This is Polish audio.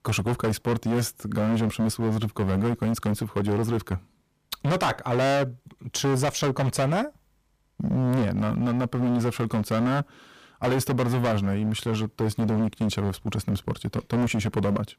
koszykówka i sport jest gałęzią przemysłu rozrywkowego i koniec końców chodzi o rozrywkę. No tak, ale czy za wszelką cenę? Nie, no, no, na pewno nie za wszelką cenę, ale jest to bardzo ważne i myślę, że to jest nie do uniknięcia we współczesnym sporcie. To, to musi się podobać.